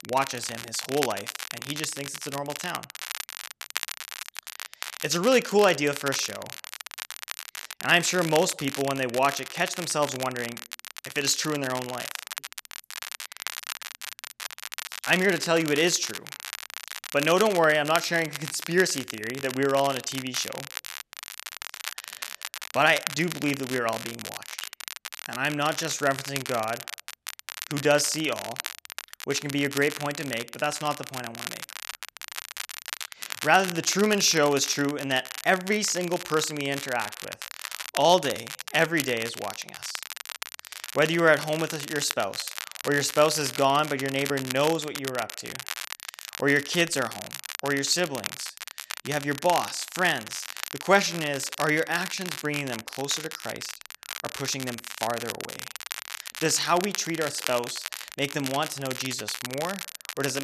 watches him his whole life, and he just thinks it's a normal town. It's a really cool idea for a show. And I'm sure most people, when they watch it, catch themselves wondering if it is true in their own life. I'm here to tell you it is true. But no, don't worry, I'm not sharing a conspiracy theory that we we're all on a TV show. But I do believe that we we're all being watched. And I'm not just referencing God, who does see all, which can be a great point to make, but that's not the point I want to make. Rather, the Truman Show is true in that every single person we interact with all day, every day, is watching us. Whether you are at home with your spouse, or your spouse is gone, but your neighbor knows what you are up to, or your kids are home, or your siblings, you have your boss, friends, the question is are your actions bringing them closer to Christ? Are pushing them farther away? Does how we treat our spouse make them want to know Jesus more? Or does it